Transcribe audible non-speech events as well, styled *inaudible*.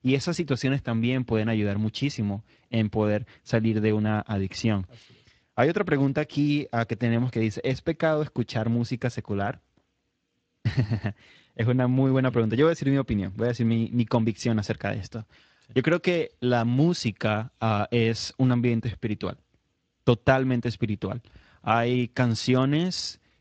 Y esas situaciones también pueden ayudar muchísimo en poder salir de una adicción. Hay otra pregunta aquí uh, que tenemos que dice, ¿es pecado escuchar música secular? *laughs* es una muy buena sí. pregunta. Yo voy a decir mi opinión, voy a decir mi, mi convicción acerca de esto. Sí. Yo creo que la música uh, es un ambiente espiritual, totalmente espiritual. Hay canciones